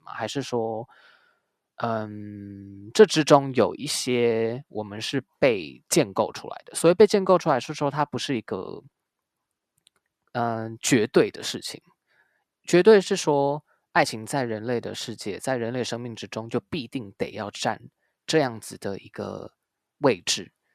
吗？还是说？嗯，这之中有一些我们是被建构出来的，所以被建构出来是说它不是一个嗯绝对的事情，绝对是说爱情在人类的世界，在人类生命之中就必定得要占这样子的一个位置